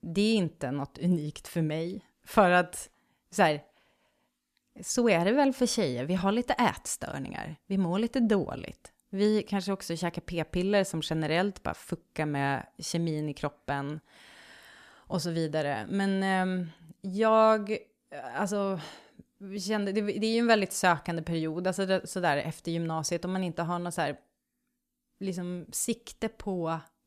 Det är inte något unikt för mig. För att så här. Så är det väl för tjejer. Vi har lite ätstörningar. Vi mår lite dåligt. Vi kanske också käkar p-piller som generellt bara fuckar med kemin i kroppen. Och så vidare. Men eh, jag, alltså, kände, det, det är ju en väldigt sökande period. Alltså sådär efter gymnasiet om man inte har någon så här, liksom sikte på